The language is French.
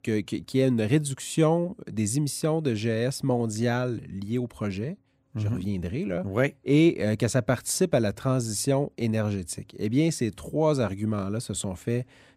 que, que, qu'il y ait une réduction des émissions de GES mondiales liées au projet. Je mm-hmm. reviendrai, là. Ouais. Et euh, que ça participe à la transition énergétique. Eh bien, ces trois arguments-là se sont faits